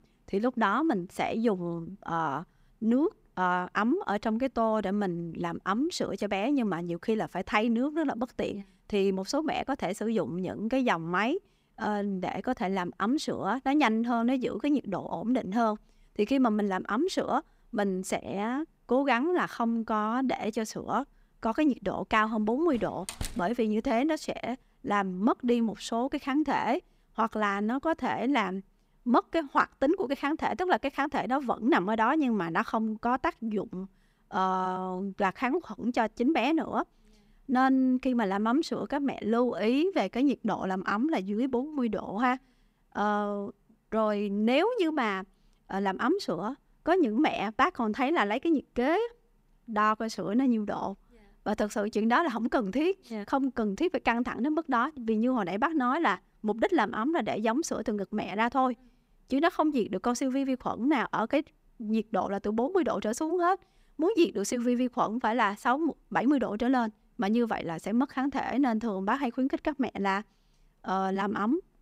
thì lúc đó mình sẽ dùng uh, nước ấm ở trong cái tô để mình làm ấm sữa cho bé nhưng mà nhiều khi là phải thay nước rất là bất tiện thì một số mẹ có thể sử dụng những cái dòng máy để có thể làm ấm sữa nó nhanh hơn nó giữ cái nhiệt độ ổn định hơn thì khi mà mình làm ấm sữa mình sẽ cố gắng là không có để cho sữa có cái nhiệt độ cao hơn 40 độ bởi vì như thế nó sẽ làm mất đi một số cái kháng thể hoặc là nó có thể làm Mất cái hoạt tính của cái kháng thể Tức là cái kháng thể nó vẫn nằm ở đó Nhưng mà nó không có tác dụng uh, Là kháng khuẩn cho chính bé nữa yeah. Nên khi mà làm ấm sữa Các mẹ lưu ý về cái nhiệt độ làm ấm Là dưới 40 độ ha uh, Rồi nếu như mà uh, Làm ấm sữa Có những mẹ bác còn thấy là lấy cái nhiệt kế Đo coi sữa nó nhiêu độ yeah. Và thực sự chuyện đó là không cần thiết yeah. Không cần thiết phải căng thẳng đến mức đó Vì như hồi nãy bác nói là Mục đích làm ấm là để giống sữa từ ngực mẹ ra thôi Chứ nó không diệt được con siêu vi vi khuẩn nào Ở cái nhiệt độ là từ 40 độ trở xuống hết Muốn diệt được siêu vi vi khuẩn phải là 6, 70 độ trở lên Mà như vậy là sẽ mất kháng thể Nên thường bác hay khuyến khích các mẹ là uh, Làm ấm